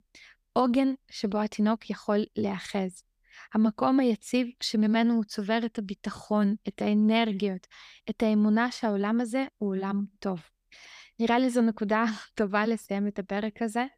עוגן שבו התינוק יכול להיאחז. המקום היציב שממנו הוא צובר את הביטחון, את האנרגיות, את האמונה שהעולם הזה הוא עולם טוב. נראה לי זו נקודה טובה לסיים את הפרק הזה.